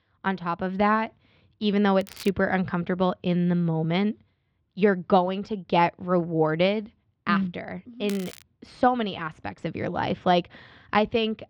on top of that, even though it's super uncomfortable in the moment you're going to get rewarded after mm-hmm. in so many aspects of your life like i think